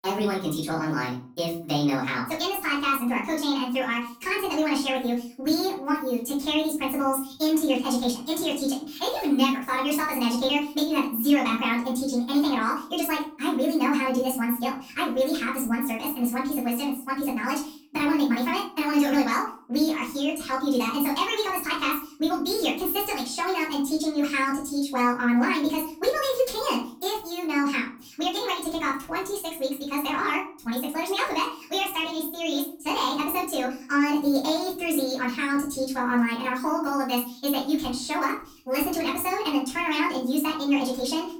everyone can teach well online. If they know how. So, in this podcast and through our coaching and through our content that we wanna share with you, we want you to carry these principles into your education, into your teaching. And if you've never thought of yourself as an educator, maybe you have zero background in teaching anything at all. You're just like, I really know how to do this one skill. I really have this one service and this one piece of wisdom and this one piece of knowledge, but I wanna make money from it and I wanna do it really well. We are here to help you do that. And so every week on this podcast, we will be here consistently showing up and teaching you how to teach well online because we believe you can if you know how. We are getting ready to kick off 26 weeks because there are. 26 letters in the alphabet. We are starting a series today, episode two, on the A through Z on how to teach well online. And our whole goal of this is that you can show up, listen to an episode, and then turn around and use that in your education